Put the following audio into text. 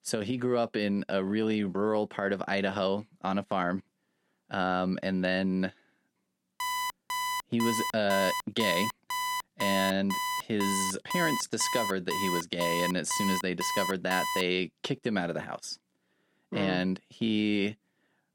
So, he grew up in a really rural part of Idaho on a farm. Um, and then he was uh, gay. And his parents discovered that he was gay and as soon as they discovered that they kicked him out of the house mm-hmm. and he